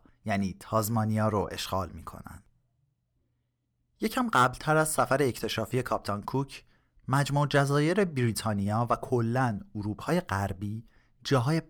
یعنی تازمانیا رو اشغال میکنن یکم قبل تر از سفر اکتشافی کاپتان کوک مجموع جزایر بریتانیا و کلن اروپای غربی جاهای